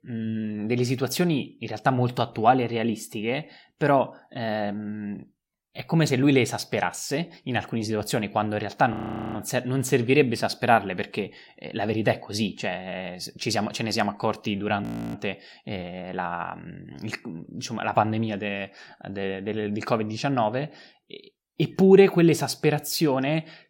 delle situazioni in realtà molto attuali e realistiche, però ehm, è come se lui le esasperasse in alcune situazioni quando in realtà non, ser- non servirebbe esasperarle perché eh, la verità è così, cioè, ci siamo, ce ne siamo accorti durante eh, la, il, diciamo, la pandemia del de, de, de, de, de Covid-19, e, eppure quell'esasperazione